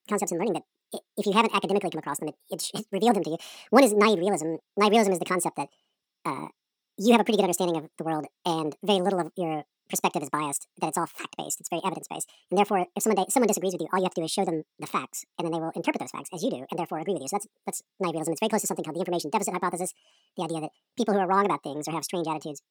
concepts in learning that it, if you haven't academically come across them it it sh- it revealed them to you one is naive realism Naive realism is the concept that uh, you have a pretty good understanding of the world, and very little of your perspective is biased. That it's all fact based; it's very evidence based. And therefore, if someone someone disagrees with you, all you have to do is show them the facts, and then they will interpret those facts as you do, and therefore agree with you. So that's that's naive realism. It's very close to something called the information deficit hypothesis, the idea that people who are wrong about things or have strange attitudes.